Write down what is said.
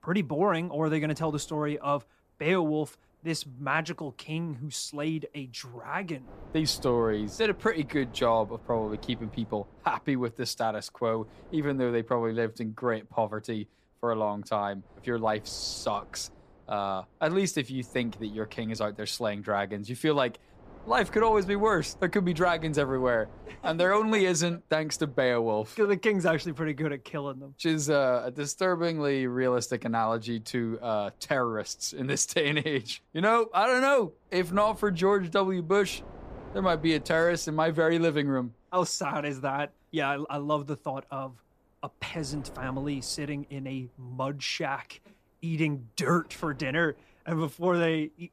Pretty boring. Or are they going to tell the story of Beowulf? This magical king who slayed a dragon. These stories did a pretty good job of probably keeping people happy with the status quo, even though they probably lived in great poverty for a long time. If your life sucks, uh, at least if you think that your king is out there slaying dragons, you feel like. Life could always be worse. There could be dragons everywhere, and there only isn't thanks to Beowulf. The king's actually pretty good at killing them, which is uh, a disturbingly realistic analogy to uh, terrorists in this day and age. You know, I don't know if not for George W. Bush, there might be a terrorist in my very living room. How sad is that? Yeah, I, I love the thought of a peasant family sitting in a mud shack eating dirt for dinner, and before they